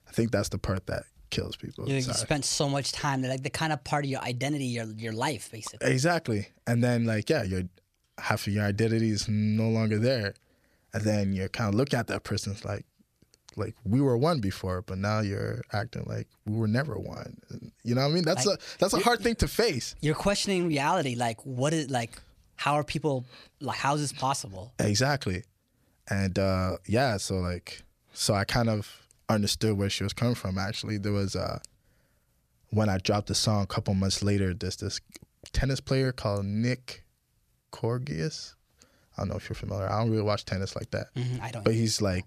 I think that's the part that kills people. You like spent so much time, like the kind of part of your identity, your your life, basically. Exactly, and then like yeah, your half of your identity is no longer there, and then you kind of look at that person like, like we were one before, but now you're acting like we were never one. You know what I mean? That's like, a that's a hard thing to face. You're questioning reality, like what is like, how are people, like how is this possible? Exactly and uh, yeah so like so i kind of understood where she was coming from actually there was uh when i dropped the song a couple months later this this tennis player called nick corgius i don't know if you're familiar i don't really watch tennis like that mm-hmm. I don't but he's either.